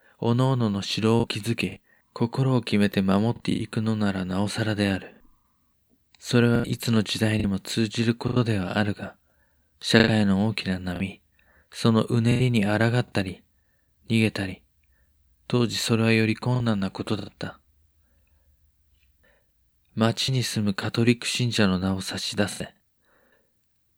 おののの城を築き心を決めて守っていくのならなおさらであるそれはいつの時代にも通じることではあるが社会の大きな波そのうねりに抗ったり逃げたり当時それはより困難なことだった街に住むカトリック信者の名を差し出せ